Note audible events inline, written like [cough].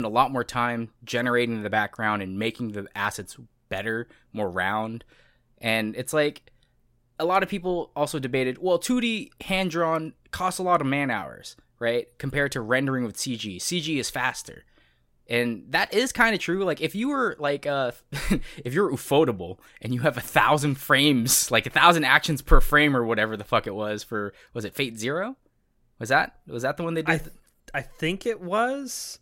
a lot more time generating the background and making the assets better, more round. And it's like a lot of people also debated well, 2D hand drawn costs a lot of man hours, right? Compared to rendering with CG, CG is faster. And that is kind of true. Like if you were like uh [laughs] if you're ufotable and you have a thousand frames, like a thousand actions per frame or whatever the fuck it was for, was it Fate Zero? Was that was that the one they did? I, th- I think it was.